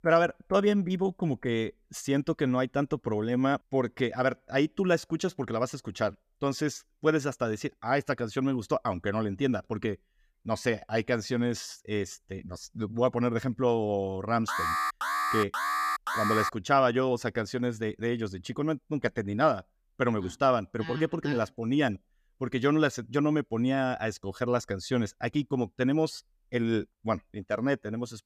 pero a ver, todavía en vivo como que siento que no hay tanto problema porque, a ver, ahí tú la escuchas porque la vas a escuchar. Entonces puedes hasta decir, ah, esta canción me gustó, aunque no la entienda. Porque, no sé, hay canciones, este, no sé, voy a poner de ejemplo Ramstein, que. Cuando la escuchaba yo, o sea, canciones de, de ellos de chico, no, nunca atendí nada, pero me gustaban. ¿Pero por qué? Porque me las ponían. Porque yo no, las, yo no me ponía a escoger las canciones. Aquí como tenemos el, bueno, internet, tenemos